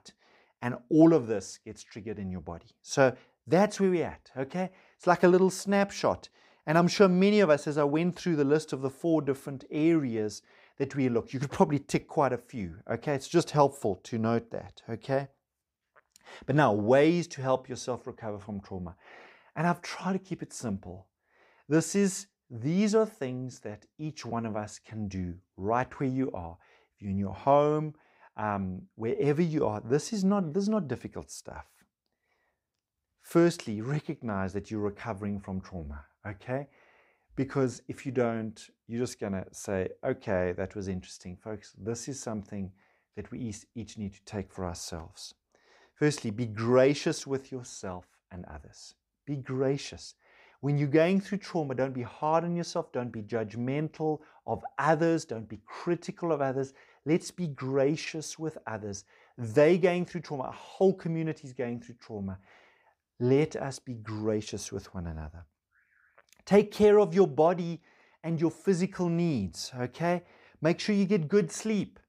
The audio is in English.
and all of this gets triggered in your body. So that's where we're at, okay? It's like a little snapshot. And I'm sure many of us, as I went through the list of the four different areas that we look, you could probably tick quite a few. Okay, it's just helpful to note that. Okay. But now, ways to help yourself recover from trauma. And I've tried to keep it simple. This is These are things that each one of us can do right where you are. If you're in your home, um, wherever you are, this is, not, this is not difficult stuff. Firstly, recognize that you're recovering from trauma okay? Because if you don't, you're just going to say, okay, that was interesting. Folks, this is something that we each need to take for ourselves. Firstly, be gracious with yourself and others. Be gracious. When you're going through trauma, don't be hard on yourself. Don't be judgmental of others. Don't be critical of others. Let's be gracious with others. They're going through trauma. A whole community is going through trauma. Let us be gracious with one another. Take care of your body and your physical needs, okay? Make sure you get good sleep.